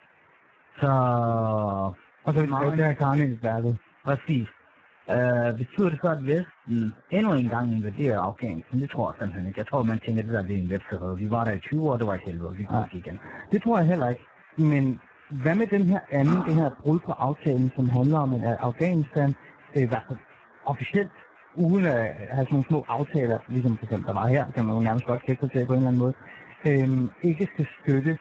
Så... Og så jamen, vi er vi tilbage til det her værket Præcis. Øh, betyder det så, at Vesten endnu en gang invaderer Afghanistan? Det tror jeg simpelthen ikke. Jeg tror, man tænker, at det der det er en webserie. Vi var der i 20 år, og det var et helvede. Vi går ikke ja. igen. Det tror jeg heller ikke. Men hvad med den her anden, det her brud på aftalen, som handler om, at Afghanistan, i øh, hvert fald officielt, uden at have sådan nogle små aftaler, ligesom for eksempel der var her, kan man jo nærmest godt kæmpe sig til på en eller anden måde, øh, ikke skal støtte